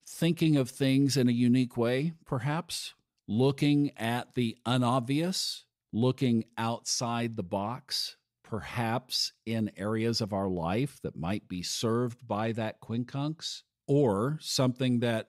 thinking of things in a unique way, perhaps, looking at the unobvious, looking outside the box, perhaps in areas of our life that might be served by that quincunx, or something that